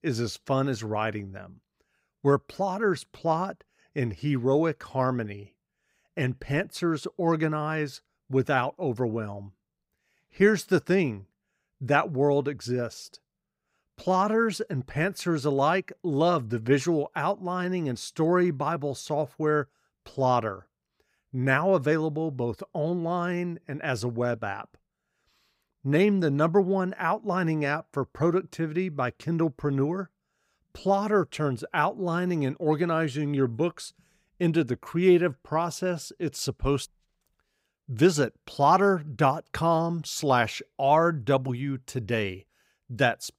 is as fun as writing them, where plotters plot in heroic harmony, and pantsers organize without overwhelm. Here's the thing that world exists. Plotters and pantsers alike love the visual outlining and story Bible software Plotter now available both online and as a web app name the number one outlining app for productivity by kindlepreneur plotter turns outlining and organizing your books into the creative process it's supposed to visit plotter.com slash r w today that's